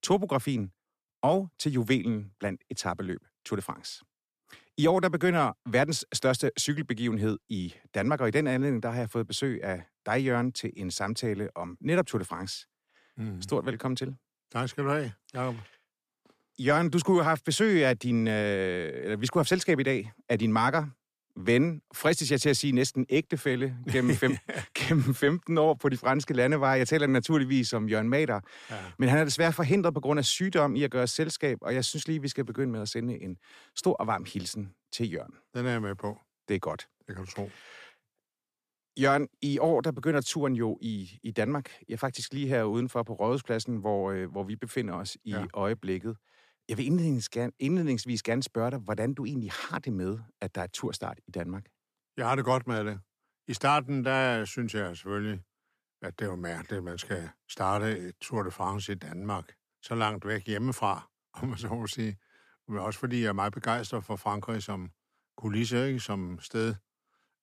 topografien og til juvelen blandt etappeløb Tour de France. I år, der begynder verdens største cykelbegivenhed i Danmark, og i den anledning, der har jeg fået besøg af dig, Jørgen, til en samtale om netop Tour de France. Mm. Stort velkommen til. Tak skal du have, Jørgen, du skulle have haft besøg af din... Øh... Vi skulle have haft selskab i dag af din makker, ven. Fristes jeg til at sige næsten ægtefælle, gennem, fem... ja. gennem 15 år på de franske landeveje. Jeg taler naturligvis om Jørgen Mader. Ja. Men han er desværre forhindret på grund af sygdom i at gøre selskab, og jeg synes lige, vi skal begynde med at sende en stor og varm hilsen til Jørgen. Den er jeg med på. Det er godt. Det kan du tro. Jørgen, i år, der begynder turen jo i i Danmark. Jeg er faktisk lige her udenfor på Rådhuspladsen, hvor, hvor vi befinder os i ja. øjeblikket. Jeg vil indledningsvis gerne spørge dig, hvordan du egentlig har det med, at der er et turstart i Danmark? Jeg har det godt med det. I starten, der synes jeg selvfølgelig, at det er jo mærkeligt, at man skal starte et Tour de France i Danmark, så langt væk hjemmefra, om man så vil sige. Men også fordi jeg er meget begejstret for Frankrig som kulisse, ikke? som sted.